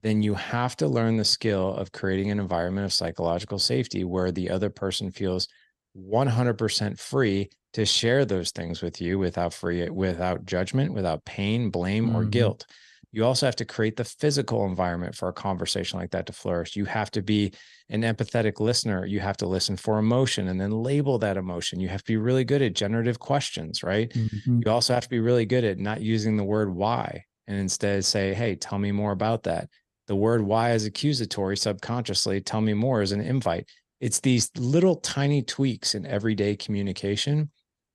then you have to learn the skill of creating an environment of psychological safety where the other person feels 100% free to share those things with you without free without judgment without pain blame mm-hmm. or guilt. You also have to create the physical environment for a conversation like that to flourish. You have to be an empathetic listener. You have to listen for emotion and then label that emotion. You have to be really good at generative questions, right? Mm-hmm. You also have to be really good at not using the word why and instead say, "Hey, tell me more about that." The word why is accusatory subconsciously. "Tell me more" is an invite. It's these little tiny tweaks in everyday communication